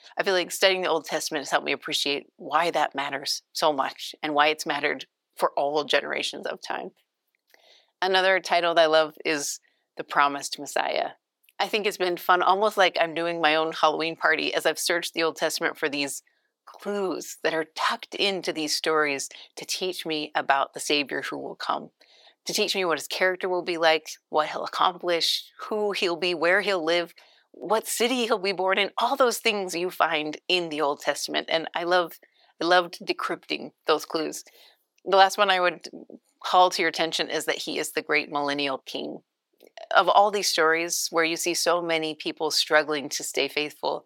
I feel like studying the Old Testament has helped me appreciate why that matters so much and why it's mattered for all generations of time. Another title that I love is The Promised Messiah. I think it's been fun, almost like I'm doing my own Halloween party as I've searched the Old Testament for these clues that are tucked into these stories to teach me about the Savior who will come. To teach me what his character will be like, what he'll accomplish, who he'll be, where he'll live, what city he'll be born in, all those things you find in the Old Testament. And I loved, I loved decrypting those clues. The last one I would call to your attention is that he is the great millennial king. Of all these stories where you see so many people struggling to stay faithful,